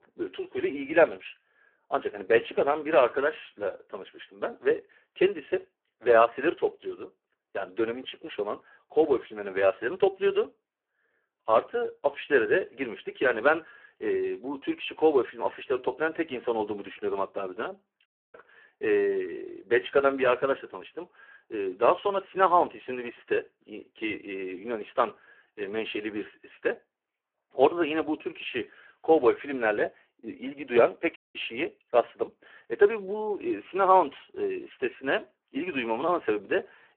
tutkuyla ilgilenmemiş. Ancak hani Belçika'dan bir arkadaşla tanışmıştım ben ve kendisi VHS'leri topluyordu. Yani dönemin çıkmış olan kovboy filmlerinin VHS'lerini topluyordu. Artı afişlere de girmiştik. Yani ben e, bu Türk işi kovboy film afişlerini toplayan tek insan olduğumu düşünüyordum hatta bir dönem. Ancak e, Belçika'dan bir arkadaşla tanıştım. E, daha sonra Sinehound isimli bir site. Y- ki e, Yunanistan e, menşeli bir site. Orada da yine bu Türk işi kovboy filmlerle e, ilgi duyan pek kişiyi rastladım. E tabi bu Sinehound e, e, sitesine... Ilgi duymamın ana sebebi de